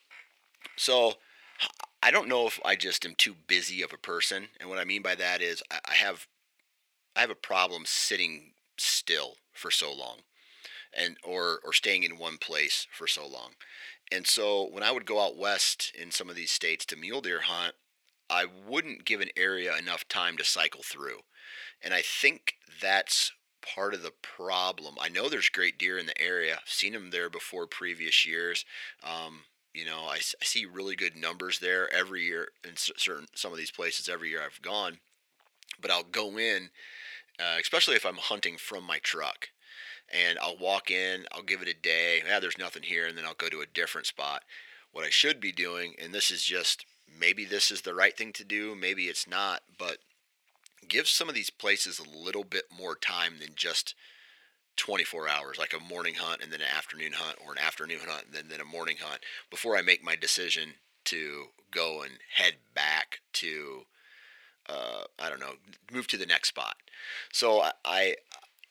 so. I don't know if I just am too busy of a person and what I mean by that is I have I have a problem sitting still for so long and or or staying in one place for so long. And so when I would go out west in some of these states to mule deer hunt, I wouldn't give an area enough time to cycle through. And I think that's part of the problem. I know there's great deer in the area. I've seen them there before previous years. Um You know, I I see really good numbers there every year in certain some of these places every year I've gone. But I'll go in, uh, especially if I'm hunting from my truck, and I'll walk in, I'll give it a day. Yeah, there's nothing here, and then I'll go to a different spot. What I should be doing, and this is just maybe this is the right thing to do, maybe it's not, but give some of these places a little bit more time than just. 24 hours like a morning hunt and then an afternoon hunt or an afternoon hunt and then, then a morning hunt before i make my decision to go and head back to uh, i don't know move to the next spot so I,